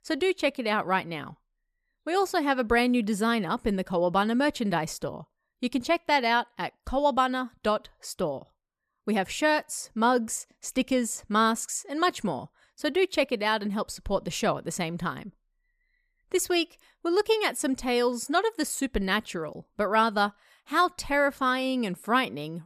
so do check it out right now. We also have a brand new design up in the Koobana merchandise store. You can check that out at koobana.store. We have shirts, mugs, stickers, masks, and much more, so do check it out and help support the show at the same time. This week, we're looking at some tales not of the supernatural, but rather how terrifying and frightening